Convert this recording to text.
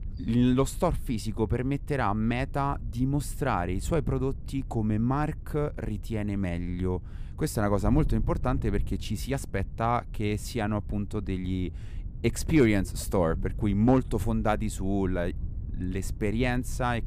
lo store fisico permetterà a Meta di mostrare i suoi prodotti come Mark ritiene meglio. Questa è una cosa molto importante perché ci si aspetta che siano, appunto, degli. Experience store per cui molto fondati sull'esperienza e